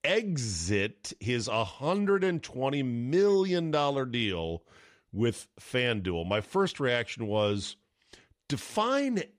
exit his $120 million deal with FanDuel. My first reaction was define